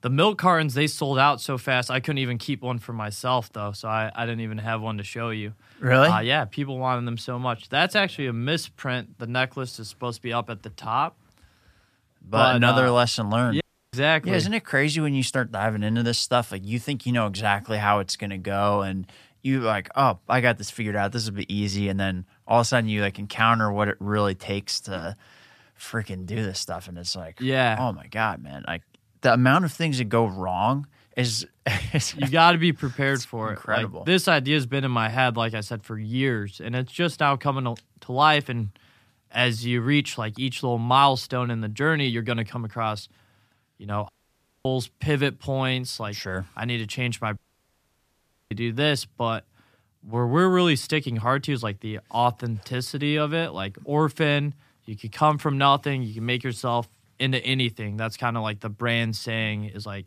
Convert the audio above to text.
the milk cartons they sold out so fast i couldn't even keep one for myself though so i, I didn't even have one to show you really uh, yeah people wanted them so much that's actually a misprint the necklace is supposed to be up at the top but, but another uh, lesson learned yeah exactly yeah, isn't it crazy when you start diving into this stuff like you think you know exactly how it's going to go and you like oh i got this figured out this will be easy and then all of a sudden you like encounter what it really takes to Freaking do this stuff, and it's like, Yeah, oh my god, man! Like, the amount of things that go wrong is you got to be prepared for incredible. it. Like, this idea has been in my head, like I said, for years, and it's just now coming to, to life. And as you reach like each little milestone in the journey, you're going to come across, you know, obstacles, pivot points. Like, sure, I need to change my to do this. But where we're really sticking hard to is like the authenticity of it, like orphan. You can come from nothing. You can make yourself into anything. That's kind of like the brand saying is